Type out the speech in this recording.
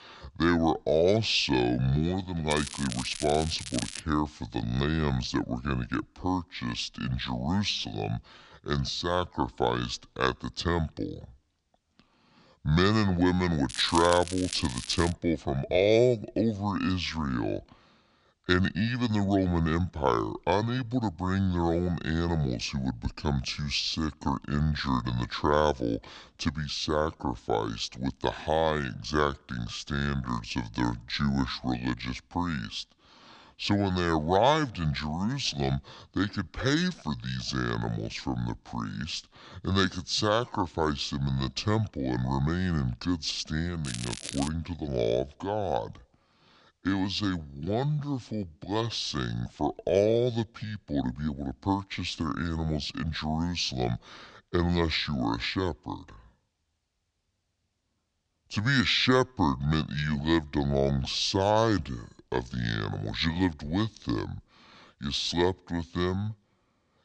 they were also more than likely responsible to care for the lambs that were going to get purchased in Jerusalem and sacrificed at the temple. Men and women would travel to the temple from all over Israel. And even the Roman Empire, unable to bring their own animals who would become too sick or injured in the travel to be sacrificed with the high exacting standards of the Jewish religious priest. So when they arrived in Jerusalem, they could pay for these animals from the priest, and they could sacrifice them in the temple and remain in good standing according to the law of God. It was a wonderful blessing for all the people to be able to purchase their animals in Jerusalem, unless you were a shepherd to be a shepherd meant that you lived alongside of the animals you lived with them you slept with them